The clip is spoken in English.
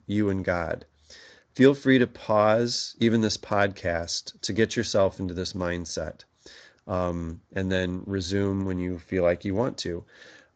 you and God. Feel free to pause even this podcast to get yourself into this mindset, um, and then resume when you feel like you want to.